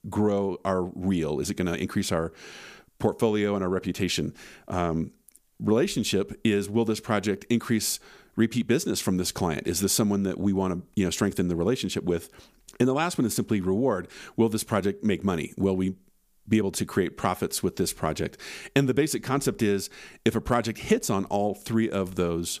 grow our real is it going to increase our portfolio and our reputation um, relationship is will this project increase repeat business from this client is this someone that we want to you know strengthen the relationship with and the last one is simply reward will this project make money will we be able to create profits with this project and the basic concept is if a project hits on all three of those